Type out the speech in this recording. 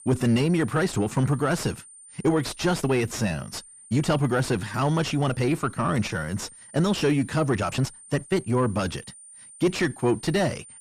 with the name your price tool from Progressive. It works just the way it sounds. You tell Progressive how much you want to pay for car insurance, and they'll show you coverage options that fit your budget. Get your quote today